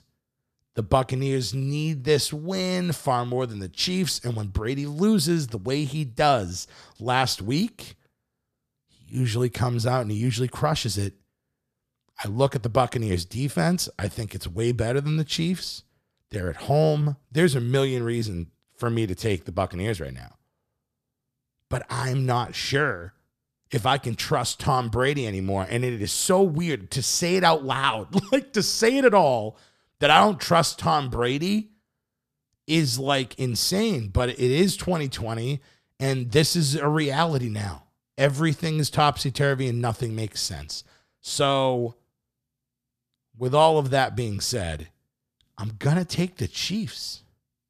The Buccaneers need this win far more than the Chiefs. And when Brady loses the way he does last week, he usually comes out and he usually crushes it. I look at the Buccaneers defense, I think it's way better than the Chiefs. They're at home. There's a million reasons for me to take the Buccaneers right now. But I'm not sure if I can trust Tom Brady anymore. And it is so weird to say it out loud, like to say it at all that I don't trust Tom Brady is like insane. But it is 2020 and this is a reality now. Everything is topsy turvy and nothing makes sense. So, with all of that being said, I'm going to take the Chiefs.